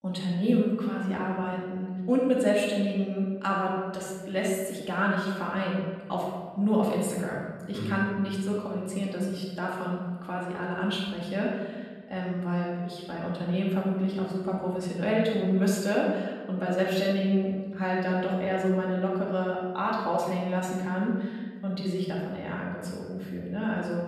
Unternehmen quasi arbeiten und mit Selbstständigen, aber das lässt sich gar nicht vereinen, auf, nur auf Instagram. Ich mhm. kann nicht so kommunizieren, dass ich davon quasi alle anspreche, ähm, weil ich bei Unternehmen vermutlich auch super professionell tun müsste und bei Selbstständigen halt dann doch eher so meine lockere Art raushängen lassen kann. Und die sich davon eher angezogen fühlen. Ne? Also